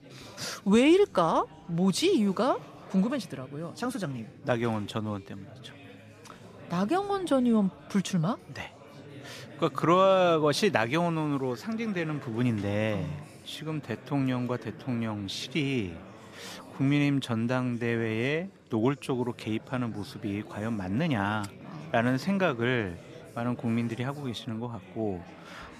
왜일까? 뭐지 이유가 궁금해지더라고요. 장 소장님. 나경원 전 의원 때문이죠. 나경원 전 의원 불출마? 네. 그러니까 그러한 것이 나경원으로 상징되는 부분인데 어. 지금 대통령과 대통령실이 국민힘 전당대회에 노골적으로 개입하는 모습이 과연 맞느냐라는 어. 생각을. 많은 국민들이 하고 계시는 것 같고